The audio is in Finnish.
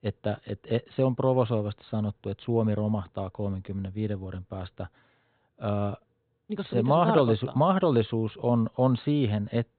että se on provosoivasti sanottu, että Suomi romahtaa 35 vuoden päästä niin se se mahdollis- mahdollisuus on, on siihen,